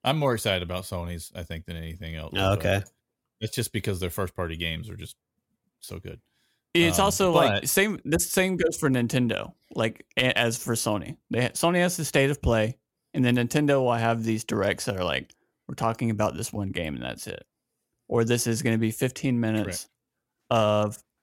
I'm more excited about Sony's, I think, than anything else. Okay, but it's just because their first party games are just so good. It's um, also but, like same. This same goes for Nintendo, like a, as for Sony. They ha, Sony has the state of play, and then Nintendo will have these directs that are like, we're talking about this one game and that's it, or this is going to be fifteen minutes right. of